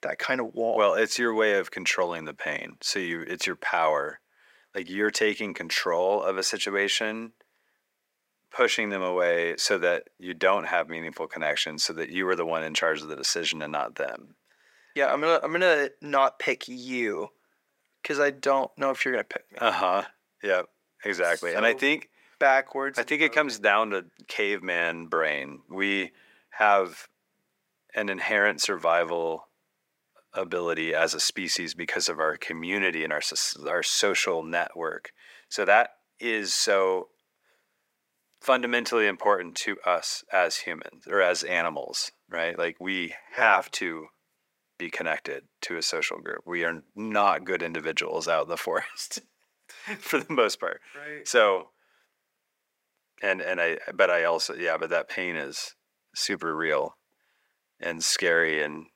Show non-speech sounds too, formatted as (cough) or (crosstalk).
that kind of wall. Well, it's your way of controlling the pain. So you, it's your power. Like you're taking control of a situation, pushing them away so that you don't have meaningful connections, so that you are the one in charge of the decision and not them. Yeah, I'm going gonna, I'm gonna to not pick you because I don't know if you're going to pick me. Uh huh. Yeah, exactly. So and I think backwards. I think above. it comes down to caveman brain. We have an inherent survival ability as a species because of our community and our our social network so that is so fundamentally important to us as humans or as animals right like we have to be connected to a social group we are not good individuals out in the forest (laughs) for the most part right so and and i bet i also yeah but that pain is Super real and scary and